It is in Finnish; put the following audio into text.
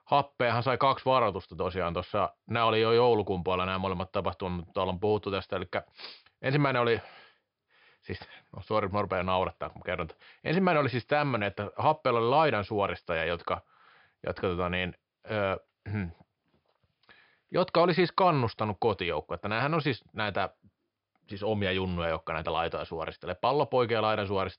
happeahan sai kaksi varoitusta tosiaan tuossa. Nämä oli jo joulukuun puolella nämä molemmat tapahtunut, mutta on puhuttu tästä. Elikkä ensimmäinen oli siis on no, mä ja naurattaa, kun mä kerron. Ensimmäinen oli siis tämmöinen, että happeilla oli laidan suoristaja, jotka, jotka, tota, niin, ö, äh, jotka, oli siis kannustanut kotijoukkoa. Että on siis näitä siis omia junnuja, jotka näitä laitoja suoristelee. Pallo poikia laidan